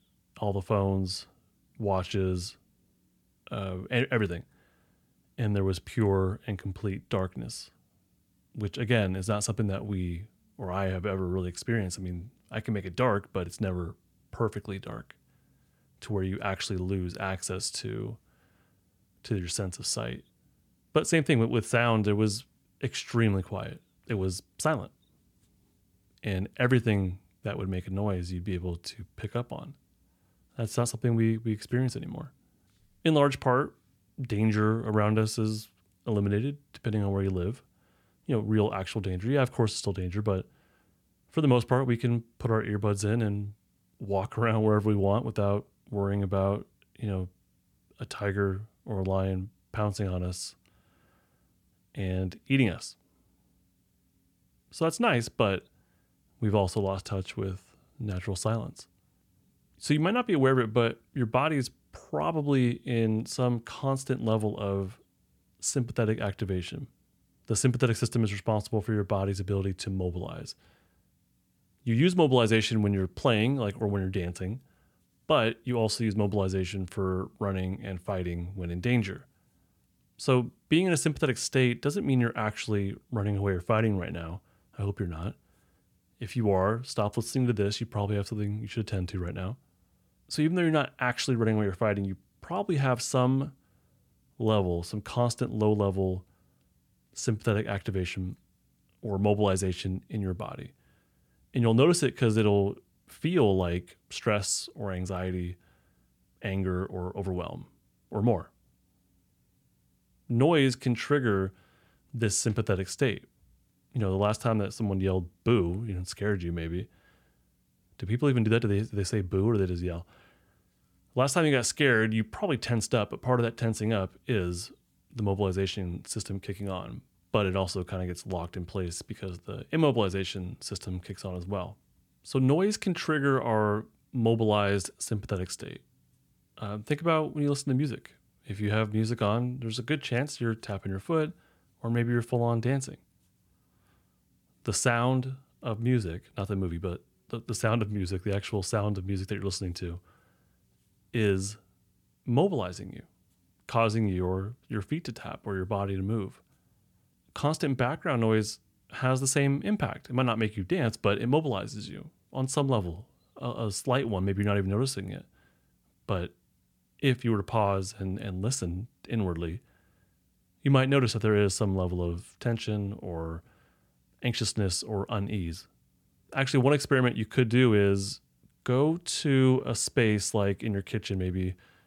all the phones, watches uh everything, and there was pure and complete darkness, which again is not something that we or I have ever really experienced. I mean, I can make it dark, but it's never perfectly dark to where you actually lose access to to your sense of sight. but same thing with sound, it was extremely quiet, it was silent, and everything. That would make a noise you'd be able to pick up on. That's not something we we experience anymore. In large part, danger around us is eliminated depending on where you live. You know, real actual danger. Yeah, of course it's still danger, but for the most part, we can put our earbuds in and walk around wherever we want without worrying about, you know, a tiger or a lion pouncing on us and eating us. So that's nice, but we've also lost touch with natural silence. So you might not be aware of it, but your body is probably in some constant level of sympathetic activation. The sympathetic system is responsible for your body's ability to mobilize. You use mobilization when you're playing like or when you're dancing, but you also use mobilization for running and fighting when in danger. So being in a sympathetic state doesn't mean you're actually running away or fighting right now. I hope you're not. If you are, stop listening to this. You probably have something you should attend to right now. So, even though you're not actually running while you're fighting, you probably have some level, some constant low level sympathetic activation or mobilization in your body. And you'll notice it because it'll feel like stress or anxiety, anger or overwhelm or more. Noise can trigger this sympathetic state. You know, the last time that someone yelled boo, you know, scared you, maybe. Do people even do that? Do they, do they say boo or do they just yell? Last time you got scared, you probably tensed up, but part of that tensing up is the mobilization system kicking on, but it also kind of gets locked in place because the immobilization system kicks on as well. So noise can trigger our mobilized sympathetic state. Uh, think about when you listen to music. If you have music on, there's a good chance you're tapping your foot or maybe you're full on dancing. The sound of music, not the movie, but the, the sound of music, the actual sound of music that you're listening to, is mobilizing you, causing your your feet to tap or your body to move. Constant background noise has the same impact. It might not make you dance, but it mobilizes you on some level, a, a slight one. Maybe you're not even noticing it. But if you were to pause and, and listen inwardly, you might notice that there is some level of tension or anxiousness or unease. Actually one experiment you could do is go to a space like in your kitchen maybe